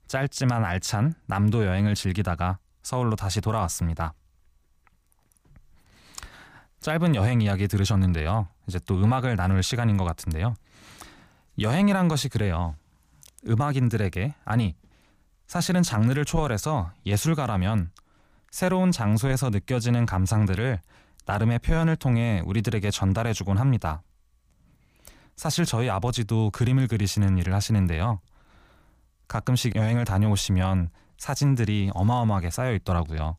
짧지만 알찬 남도 여행을 즐기다가 서울로 다시 돌아왔습니다. 짧은 여행 이야기 들으셨는데요. 이제 또 음악을 나눌 시간인 것 같은데요. 여행이란 것이 그래요. 음악인들에게 아니, 사실은 장르를 초월해서 예술가라면 새로운 장소에서 느껴지는 감상들을 나름의 표현을 통해 우리들에게 전달해주곤 합니다. 사실 저희 아버지도 그림을 그리시는 일을 하시는데요. 가끔씩 여행을 다녀오시면 사진들이 어마어마하게 쌓여있더라고요.